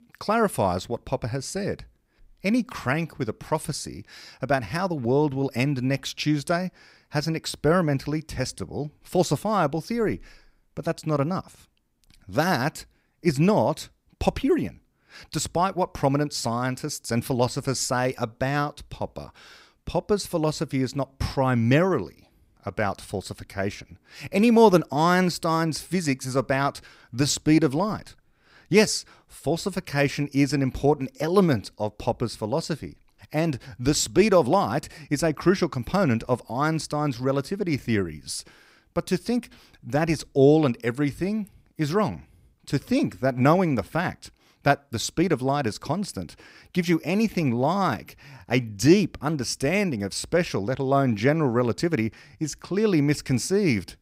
clarifies what Popper has said. Any crank with a prophecy about how the world will end next Tuesday. Has an experimentally testable, falsifiable theory. But that's not enough. That is not Popperian. Despite what prominent scientists and philosophers say about Popper, Popper's philosophy is not primarily about falsification, any more than Einstein's physics is about the speed of light. Yes, falsification is an important element of Popper's philosophy. And the speed of light is a crucial component of Einstein's relativity theories. But to think that is all and everything is wrong. To think that knowing the fact that the speed of light is constant gives you anything like a deep understanding of special, let alone general relativity, is clearly misconceived.